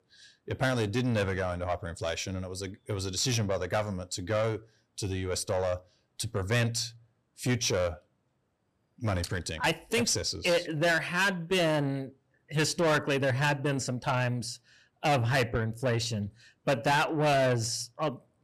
Apparently, it didn't ever go into hyperinflation, and it was a it was a decision by the government to go to the U.S. dollar to prevent future money printing. I think it, there had been historically there had been some times of hyperinflation, but that was